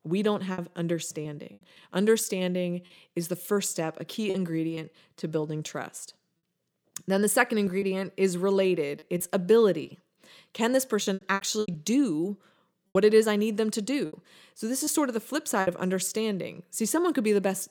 we don't have understanding understanding is the first step a key ingredient to building trust then the second ingredient is related it's ability can this person actually do what it is i need them to do so this is sort of the flip side of understanding see someone could be the best